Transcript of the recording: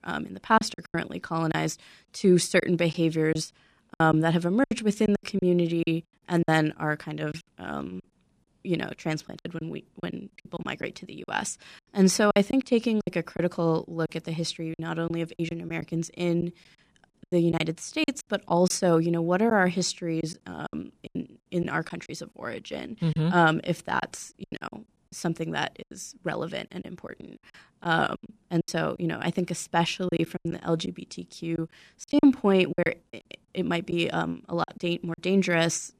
um, in the past or currently colonized to certain behaviors um, that have emerged within the community and then are kind of um, you know transplanted when we when people migrate to the us and so i think taking like a critical look at the history not only of asian americans in the United States, but also, you know, what are our histories um, in in our countries of origin? Mm-hmm. Um, if that's, you know, something that is relevant and important, um, and so, you know, I think especially from the LGBTQ standpoint, where it, it might be um, a lot da- more dangerous